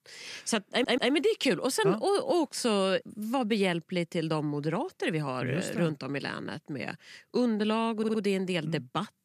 plånboksfrågor ja. Ja. Så, nej, men det är kul. Och, sen, ja. och, och också vara behjälplig till de moderater vi har runt om i länet med underlag och det är en del